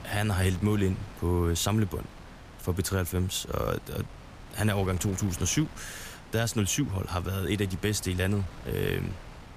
han har hældt mål ind på samlebånd for B93, og, og han er overgang 2007. Deres 07-hold har været et af de bedste i landet, øh,